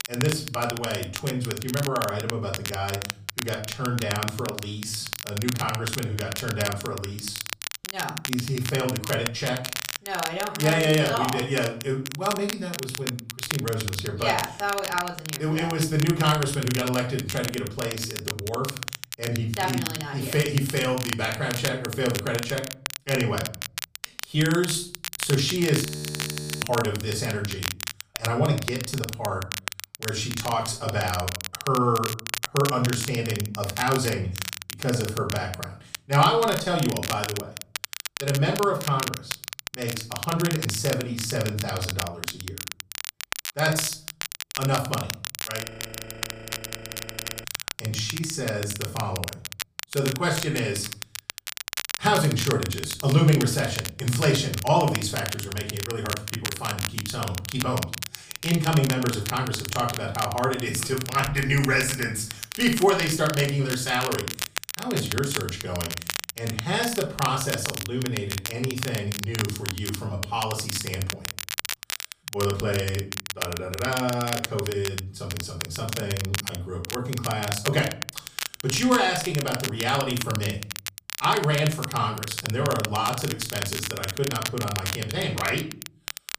and this by the way twins with you remember our item about the guy who got turned down for a lease a new congressman who got turned down for a lease no He's, he failed the credit check no I don't remember yeah yeah this at yeah all. we did yeah it, well maybe that was when Christine Rosen was here but yeah that was, I wasn't here it, it was the new congressman who got elected and tried to get a place at the wharf and he definitely he, not he, here. He, fa- he failed the background check or failed the credit check anyway here's so she is part of this energy and I want to get to the part where she talks about her her understanding of housing because of her background now I want to tell you all by the way that a member of congress makes $177,000 a year. That's enough money, right? And she says the following. So the question is housing shortages, a looming recession, inflation, all of these factors are making it really hard for people to find and keep home keep homes. Incoming members of congress have talked about how hard it is to find a new residence before they start making their salary. How is your search going? And has the process illuminated anything new for you from a policy standpoint? Boilerplate, da, da da da COVID, something, something, something. I grew up working class. Okay, but you were asking about the reality for me. I ran for Congress, and there are lots of expenses that I could not put on my campaign. Right?